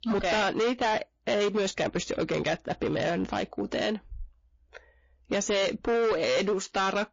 Mutta niitä ei myöskään pysty oikein käyttämään tai vaikuuteen. Ja se puu edustaa